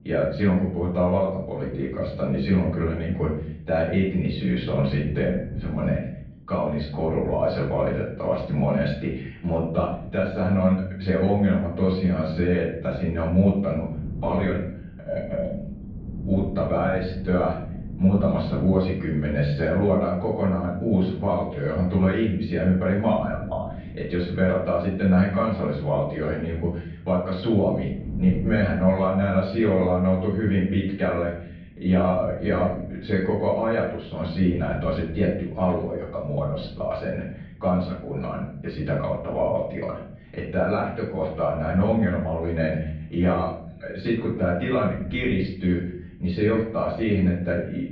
Ja silloin kun puhutaan valtapolitiikasta, niin silloin kyllä niin kuin tämä etnisyys on sitten semmoinen kaunis korulaisen valitettavasti monesti. Mutta tässähän on se ongelma tosiaan se, että sinne on muuttanut paljon äh, uutta väestöä muutamassa vuosikymmenessä ja luodaan kokonaan uusi valtio, johon tulee ihmisiä ympäri maailmaa. Että jos verrataan sitten näihin kansallisvaltioihin, niin kuin vaikka Suomi, niin mehän ollaan näillä sijoilla on oltu hyvin pitkälle. Ja, ja se koko ajatus on siinä, että on se tietty alue, joka muodostaa sen kansakunnan ja sitä kautta valtion. Että tämä lähtökohta on näin ongelmallinen. Ja sitten kun tämä tilanne kiristyy, niin se johtaa siihen, että